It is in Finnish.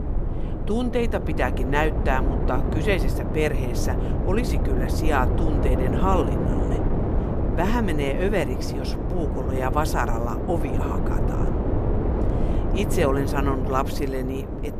Tunteita pitääkin näyttää, mutta kyseisessä perheessä olisi kyllä sijaa tunteiden hallinnalle. Vähän menee överiksi, jos puukolla ja vasaralla ovia hakataan. Itse olen sanonut lapsilleni,